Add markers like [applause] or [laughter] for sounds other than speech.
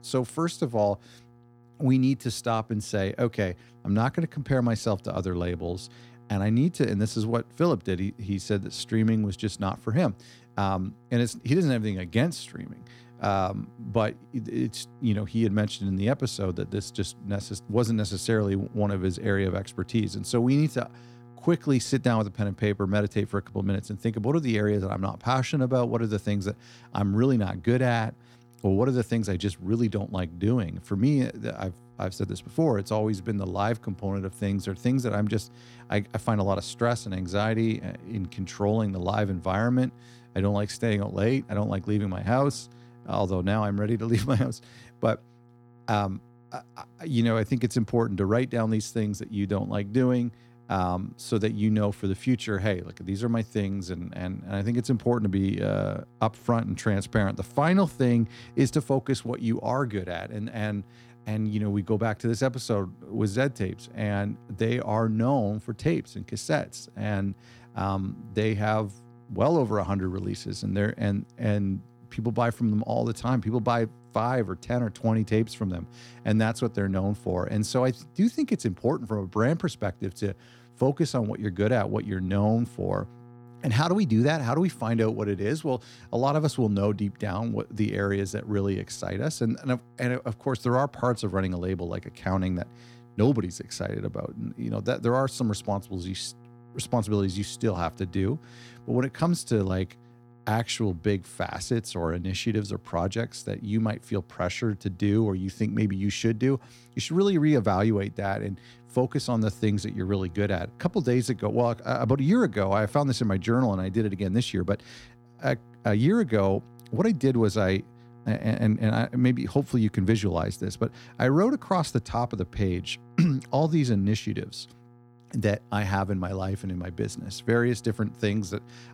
So first of all. We need to stop and say, okay, I'm not going to compare myself to other labels. and I need to, and this is what Philip did. He, he said that streaming was just not for him. Um, and it's, he doesn't have anything against streaming. Um, but it's, you know, he had mentioned in the episode that this just necess- wasn't necessarily one of his area of expertise. And so we need to quickly sit down with a pen and paper, meditate for a couple of minutes and think of what are the areas that I'm not passionate about, what are the things that I'm really not good at? Well, what are the things I just really don't like doing? For me, I've I've said this before. It's always been the live component of things, or things that I'm just I, I find a lot of stress and anxiety in controlling the live environment. I don't like staying out late. I don't like leaving my house. Although now I'm ready to leave my house, but um, I, you know, I think it's important to write down these things that you don't like doing. Um, so that you know for the future, hey, look, like, these are my things, and, and and I think it's important to be uh upfront and transparent. The final thing is to focus what you are good at, and and and you know we go back to this episode with Z tapes, and they are known for tapes and cassettes, and um, they have well over a hundred releases, and there and and people buy from them all the time. People buy five or ten or twenty tapes from them and that's what they're known for and so i do think it's important from a brand perspective to focus on what you're good at what you're known for and how do we do that how do we find out what it is well a lot of us will know deep down what the areas that really excite us and, and, of, and of course there are parts of running a label like accounting that nobody's excited about and you know that there are some you, responsibilities you still have to do but when it comes to like actual big facets or initiatives or projects that you might feel pressured to do or you think maybe you should do you should really reevaluate that and focus on the things that you're really good at a couple of days ago well about a year ago i found this in my journal and i did it again this year but a, a year ago what i did was i and and I, maybe hopefully you can visualize this but i wrote across the top of the page [clears throat] all these initiatives that I have in my life and in my business, various different things that